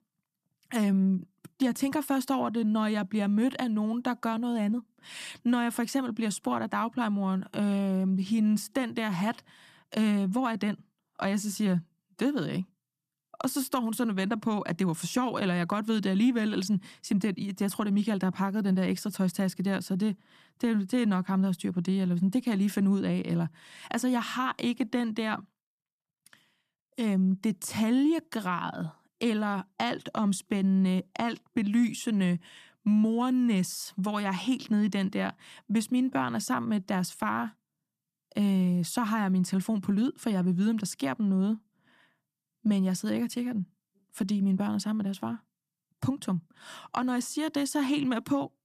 Øhm, jeg tænker først over det, når jeg bliver mødt af nogen, der gør noget andet. Når jeg for eksempel bliver spurgt af dagplejemoren, øh, hendes den der hat, øh, hvor er den? Og jeg så siger, det ved jeg ikke. Og så står hun sådan og venter på, at det var for sjov, eller jeg godt ved det alligevel. Eller sådan, det, jeg tror, det er Michael, der har pakket den der ekstra tøjstaske der, så det, det, det er nok ham, der har styr på det, eller sådan, det kan jeg lige finde ud af. Eller, altså, jeg har ikke den der øh, detaljegrad... Eller alt omspændende, alt belysende, mornes, hvor jeg er helt nede i den der. Hvis mine børn er sammen med deres far, øh, så har jeg min telefon på lyd, for jeg vil vide, om der sker dem noget. Men jeg sidder ikke og tjekker den, fordi mine børn er sammen med deres far. Punktum. Og når jeg siger det, så er helt med på,